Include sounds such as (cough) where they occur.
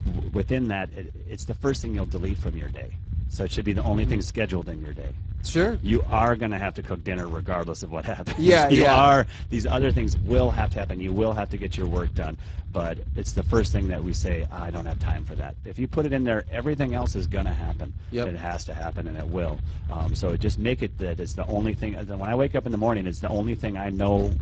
Within that, it, it's the first thing you'll delete from your day. So it should be the only mm-hmm. thing scheduled in your day. Sure, you are going to have to cook dinner regardless of what happens. Yeah, (laughs) you yeah, are. These other things will have to happen. You will have to get your work done, but it's the first thing that we say. I don't have time for that. If you put it in there, everything else is going to happen. Yep. It has to happen, and it will. Um, so just make it that it's the only thing. When I wake up in the morning, it's the only thing I know